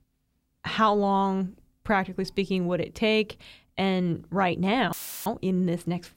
how long, practically speaking, would it take? And right now, in this next